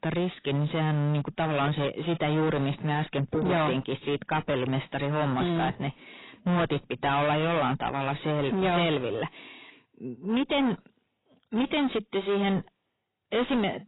riski, niin sehän on niin tavallaan se, sitä juuri, mistä me äsken puhuttiinkin, siitä kapellimestari-hommasta, mm. että ne nuotit pitää olla jollain tavalla sel- selvillä. Miten, miten sitten siihen, esim-